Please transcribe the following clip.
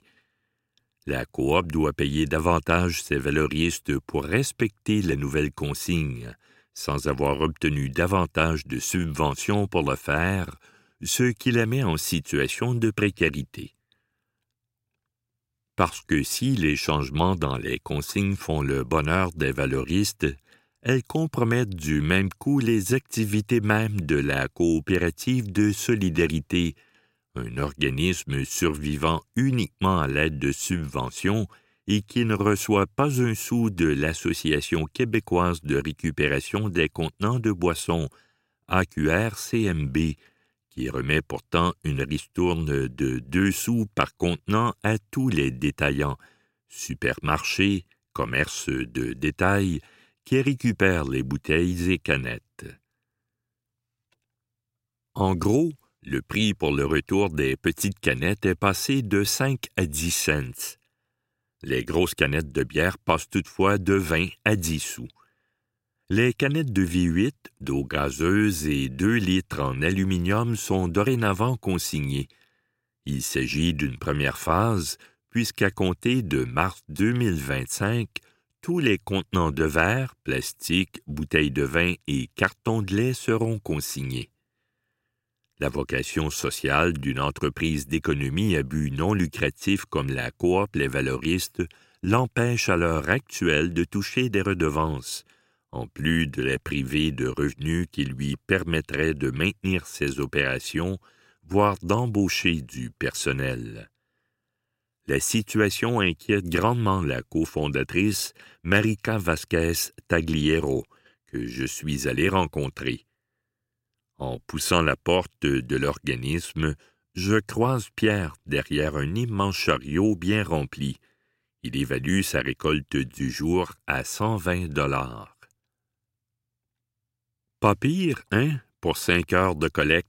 La Coop doit payer davantage ses valoristes pour respecter la nouvelle consigne, sans avoir obtenu davantage de subventions pour le faire ce qui la met en situation de précarité. Parce que si les changements dans les consignes font le bonheur des valoristes, elles compromettent du même coup les activités mêmes de la Coopérative de solidarité, un organisme survivant uniquement à l'aide de subventions, et qui ne reçoit pas un sou de l'Association québécoise de récupération des contenants de boissons, AQRCMB, qui remet pourtant une ristourne de deux sous par contenant à tous les détaillants, supermarchés, commerces de détail, qui récupèrent les bouteilles et canettes. En gros, le prix pour le retour des petites canettes est passé de 5 à 10 cents. Les grosses canettes de bière passent toutefois de 20 à 10 sous. Les canettes de vie 8 d'eau gazeuse et 2 litres en aluminium sont dorénavant consignées. Il s'agit d'une première phase, puisqu'à compter de mars 2025, tous les contenants de verre, plastique, bouteilles de vin et cartons de lait seront consignés. La vocation sociale d'une entreprise d'économie à but non lucratif comme la Coop Les Valoristes l'empêche à l'heure actuelle de toucher des redevances en plus de la priver de revenus qui lui permettrait de maintenir ses opérations, voire d'embaucher du personnel. La situation inquiète grandement la cofondatrice Marika Vasquez Tagliero, que je suis allé rencontrer. En poussant la porte de l'organisme, je croise Pierre derrière un immense chariot bien rempli. Il évalue sa récolte du jour à cent vingt dollars. Pas pire, hein, pour cinq heures de